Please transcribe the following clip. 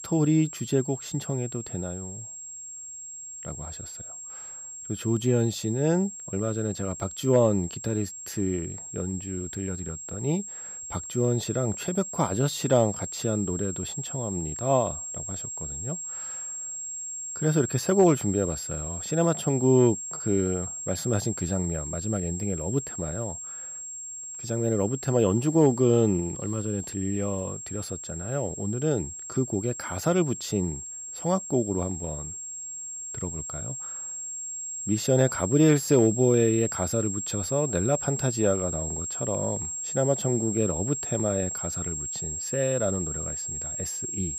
주제곡 신청해도 되나요? 라고 하셨어요. 그리고 조지현 씨는 얼마 전에 제가 박주원 기타리스트 연주 들려드렸더니 박주원 씨랑 최벽화 아저씨랑 같이 한 노래도 신청합니다라고 하셨거든요. 그래서 이렇게 새 곡을 준비해봤어요. 시네마 천국 그 말씀하신 그 장면 마지막 엔딩의 러브 테마요. 그 장면의 러브 테마 연주곡은 얼마 전에 들려 드렸었잖아요. 오늘은 그 곡에 가사를 붙인 성악곡으로 한번 들어볼까요? 미션의 가브리엘스 오버에의 가사를 붙여서 넬라 판타지아가 나온 것처럼 시네마 천국의 러브 테마에 가사를 붙인 세라는 노래가 있습니다. S.E.